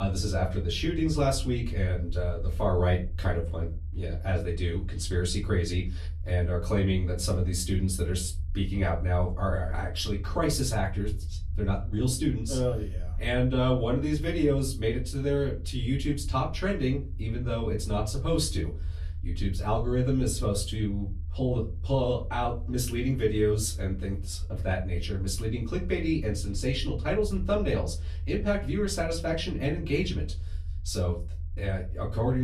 this is after the shootings last week and uh, the far right kind of went yeah, as they do, conspiracy crazy, and are claiming that some of these students that are speaking out now are actually crisis actors. They're not real students. Oh yeah. And uh, one of these videos made it to their to YouTube's top trending, even though it's not supposed to. YouTube's algorithm is supposed to pull pull out misleading videos and things of that nature. Misleading clickbaity and sensational titles and thumbnails impact viewer satisfaction and engagement. So. Th- yeah, according